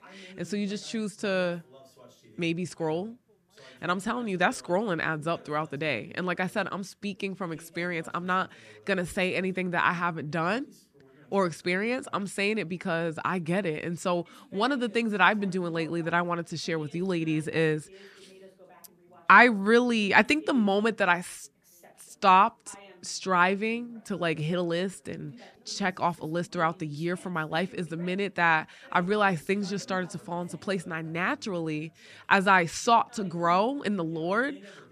and so you just choose to maybe scroll and i'm telling you that scrolling adds up throughout the day and like i said i'm speaking from experience i'm not gonna say anything that i haven't done or experience, I'm saying it because I get it. And so, one of the things that I've been doing lately that I wanted to share with you ladies is I really, I think the moment that I s- stopped striving to like hit a list and check off a list throughout the year for my life is the minute that I realized things just started to fall into place. And I naturally, as I sought to grow in the Lord,